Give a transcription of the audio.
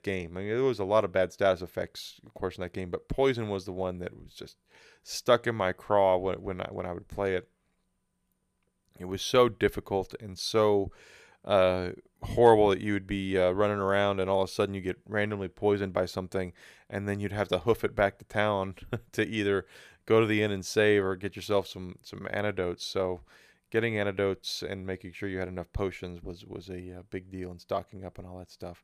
game. I mean, there was a lot of bad status effects, of course, in that game, but poison was the one that was just stuck in my craw when, when I, when I would play it. It was so difficult and so uh, horrible that you would be, uh, running around and all of a sudden you get randomly poisoned by something and then you'd have to hoof it back to town to either go to the inn and save or get yourself some, some antidotes. So getting antidotes and making sure you had enough potions was, was a big deal and stocking up and all that stuff.